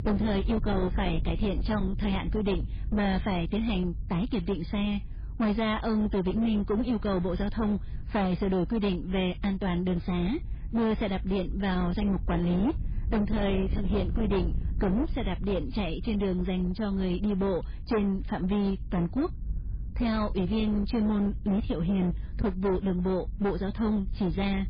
đồng thời yêu cầu phải cải thiện trong thời hạn quy định và phải tiến hành tái kiểm định xe. Ngoài ra, ông Từ Vĩnh Minh cũng yêu cầu Bộ Giao thông phải sửa đổi quy định về an toàn đường xá, đưa xe đạp điện vào danh mục quản lý, đồng thời thực hiện quy định cấm xe đạp điện chạy trên đường dành cho người đi bộ trên phạm vi toàn quốc. Theo Ủy viên chuyên môn Lý Thiệu Hiền thuộc vụ đường bộ Bộ Giao thông chỉ ra,